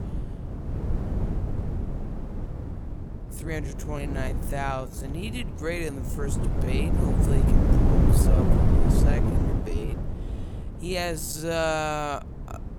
He did great in the first debate. Hopefully, he can prove himself in the second debate. He has uh,